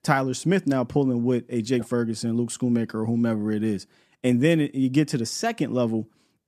Tyler Smith now pulling with a Jake yep. Ferguson, Luke Schoolmaker, or whomever it is. And then you get to the second level,